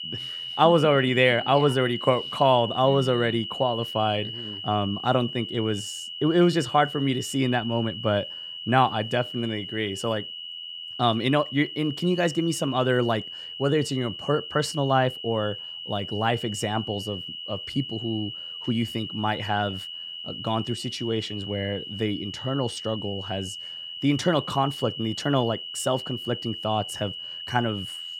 I was already there yeah. I was already called I was already qualified mm-hmm. um I don't think it was it, it was just hard for me to see in that moment but no I definitely agree so like um you know you in can you guys give me some other like whether it's in your per- personal life or like life examples of of people who who you think might have gone through situations where the internal struggle has the internal conflict and the eternal like self-conflicting thoughts have kind of